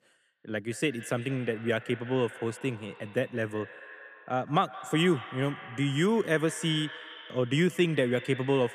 like you said, it's something that we are capable of hosting at that level. Uh, mark, for you, you know, do you ever see or do you think that we are capable of